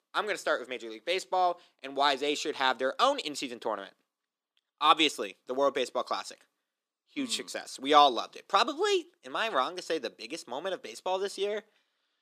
i'm going to start with major league baseball and why they should have their own in-season tournament obviously the world baseball classic huge mm. success we all loved it probably am i wrong to say the biggest moment of baseball this year